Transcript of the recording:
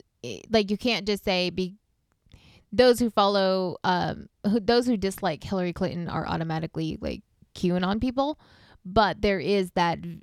like you can't just say be those who follow um, who, those who dislike hillary clinton are automatically like queuing on people but there is that